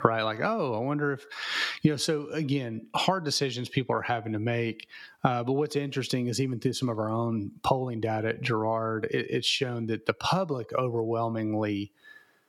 right like oh i wonder if you know so again hard decisions people are having to make uh, but what's interesting is even through some of our own polling data at gerard it, it's shown that the public overwhelmingly